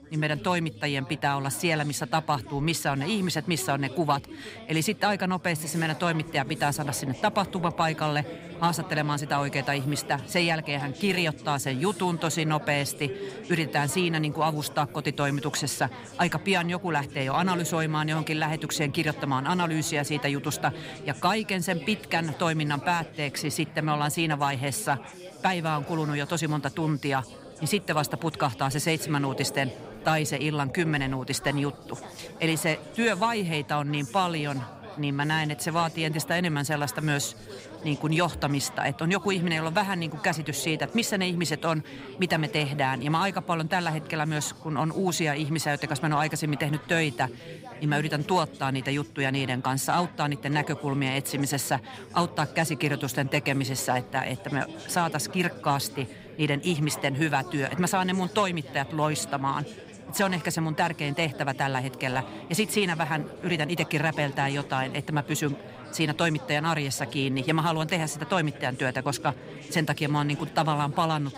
niin meidän toimittajien pitää olla siellä, missä tapahtuu, missä on ne ihmiset, missä on ne kuvat. Eli sitten aika nopeasti se meidän toimittaja pitää saada sinne tapahtumapaikalle haastattelemaan sitä oikeita ihmistä. Sen jälkeen hän kirjoittaa sen jutun tosi nopeasti. Yritetään siinä niin kuin avustaa kotitoimituksessa. Aika pian joku lähtee jo analysoimaan johonkin lähetykseen, kirjoittamaan analyysiä siitä jutusta. Ja kaiken sen pitkän toiminnan päätteeksi sitten me ollaan Siinä vaiheessa, päivää on kulunut jo tosi monta tuntia, niin sitten vasta putkahtaa se seitsemän uutisten tai se illan kymmenen uutisten juttu. Eli se työvaiheita on niin paljon, niin mä näen, että se vaatii entistä enemmän sellaista myös niin kuin johtamista. Että on joku ihminen, jolla on vähän niin kuin käsitys siitä, että missä ne ihmiset on, mitä me tehdään. Ja mä aika paljon tällä hetkellä myös, kun on uusia ihmisiä, joiden kanssa mä en ole aikaisemmin tehnyt töitä, niin mä yritän tuottaa niitä juttuja niiden kanssa, auttaa niiden näkökulmien etsimisessä, auttaa käsikirjoitusten tekemisessä, että, että me saataisiin kirkkaasti niiden ihmisten hyvä työ. Että mä saan ne mun toimittajat loistamaan. Se on ehkä se mun tärkein tehtävä tällä hetkellä. Ja sitten siinä vähän yritän itekin räpeltää jotain, että mä pysyn siinä toimittajan arjessa kiinni. Ja mä haluan tehdä sitä toimittajan työtä, koska sen takia mä oon niin tavallaan palannut